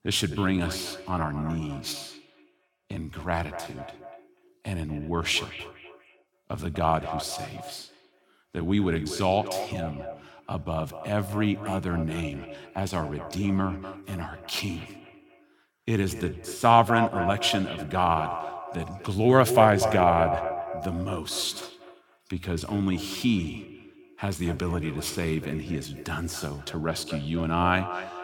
this should bring us on our knees in gratitude and in worship of the God who saves, that we would exalt him above every other name as our Redeemer and our King. It is the sovereign election of God that glorifies God the most because only He has the ability to save, and He has done so to rescue you and I.